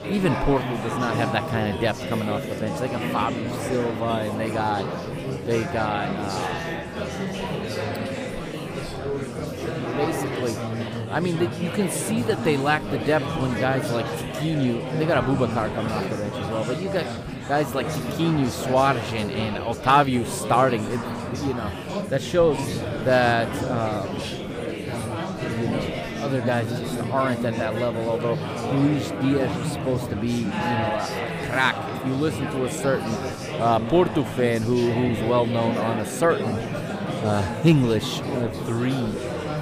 even porto does not have that kind of depth coming off the bench they got fabio silva and they got they got uh, you know basically I mean, the, you can see that they lack the depth when guys like Tekinu—they got a coming off the bench as well—but you got guys like Tekinu, Swadishin, and Otavio starting. It's you know that shows that um, you know other guys just aren't at that level. Although Luis Diaz was supposed to be, you know, a, a crack. If you listen to a certain uh, Porto fan who who's well known on a certain. Uh, English uh,